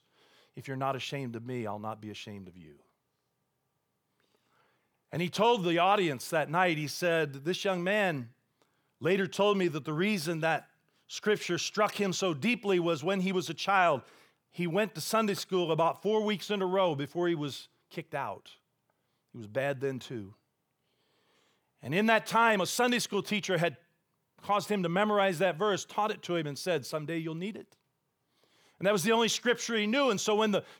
If you're not ashamed of me, I'll not be ashamed of you. And he told the audience that night, He said, This young man later told me that the reason that Scripture struck him so deeply was when he was a child. He went to Sunday school about four weeks in a row before he was kicked out. He was bad then, too. And in that time, a Sunday school teacher had caused him to memorize that verse, taught it to him, and said, Someday you'll need it. And that was the only scripture he knew. And so when the